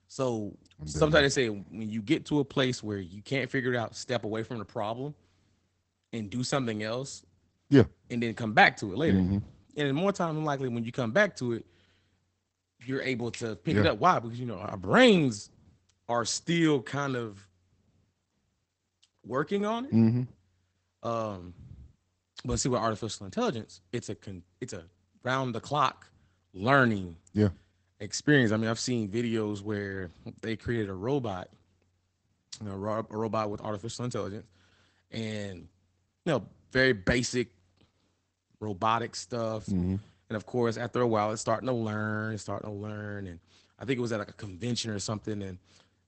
So sometimes they say when you get to a place where you can't figure it out, step away from the problem and do something else. Yeah. And then come back to it later. Mm-hmm. And then more time than likely when you come back to it, you're able to pick yeah. it up. Why? Because you know, our brains are still kind of working on it. Mm-hmm. Um but see what artificial intelligence it's a con- it's a round the clock learning yeah. experience i mean i've seen videos where they created a robot you know, a, ro- a robot with artificial intelligence and you know very basic robotic stuff mm-hmm. and of course after a while it's starting to learn it's starting to learn and i think it was at like a convention or something and